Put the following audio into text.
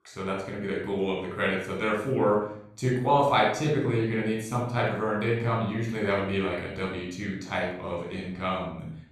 so that's going to be the goal of the credit so therefore to qualify typically you're going to need some type of earned income usually that would be like a w2 type of income